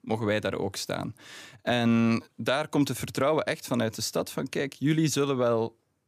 mogen wij daar ook staan. En daar komt het vertrouwen echt vanuit de stad van, kijk, jullie zullen wel